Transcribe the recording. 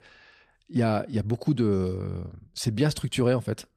il y a il y a beaucoup de c'est bien structuré en fait